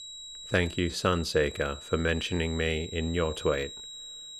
thank you Sunseeker for mentioning me in your tweet.